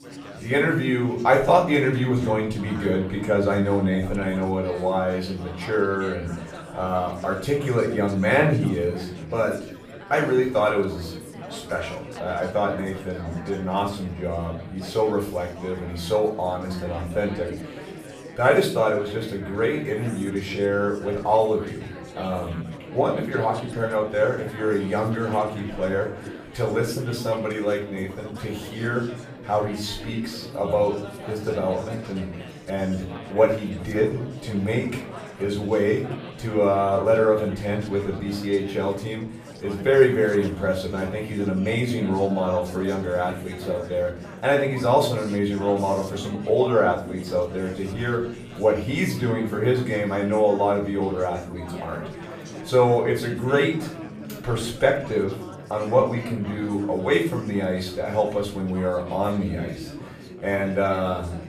the interview, I thought the interview was going to be good because I know Nathan and I know what a wise and mature and uh, articulate young man he is, but I really thought it was special. I thought Nathan did an awesome job. He's so reflective and he's so honest and authentic that I just thought it was just a great interview to share with all of you. Um, one, if you're a hockey parent out there, if you're a younger hockey player, to listen to somebody like Nathan, to hear how he speaks about his development and, and what he did to make his way to a letter of intent with a BCHL team is very, very impressive. And I think he's an amazing role model for younger athletes out there. And I think he's also an amazing role model for some older athletes out there to hear what he's doing for his game. I know a lot of the older athletes aren't. So it's a great perspective on what we can do away from the ice to help us when we are on the ice and